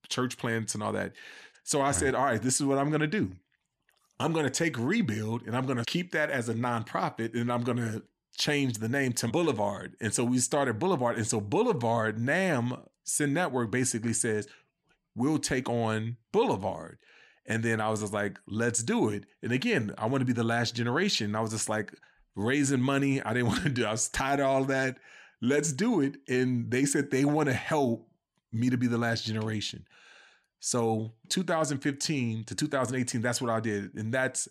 church plants and all that. So I right. said, "All right, this is what I'm going to do. I'm going to take Rebuild and I'm going to keep that as a nonprofit, and I'm going to." Changed the name to Boulevard, and so we started Boulevard. And so Boulevard Nam Sin Network basically says we'll take on Boulevard. And then I was just like, "Let's do it." And again, I want to be the last generation. And I was just like raising money. I didn't want to do. I was tired of all that. Let's do it. And they said they want to help me to be the last generation. So 2015 to 2018, that's what I did, and that's